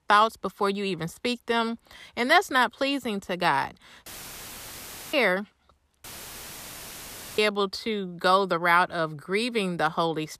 thoughts before you even speak them and that's not pleasing to god self-care able to go the route of grieving the Holy